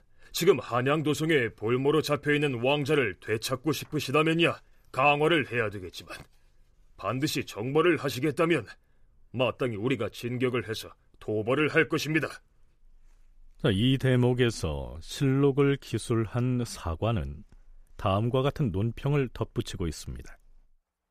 지금 한양도성에 볼모로 잡혀 있는 왕자를 되찾고 싶으시다면야, 강화를 해야 되겠지만 반드시 정벌을 하시겠다면, 마땅히 우리가 진격을 해서 도벌을 할 것입니다. 이 대목에서 실록을 기술한 사관은 다음과 같은 논평을 덧붙이고 있습니다.